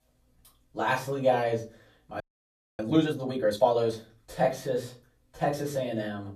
Lastly, guys, my losers of the week are as follows: Texas, Texas A and M,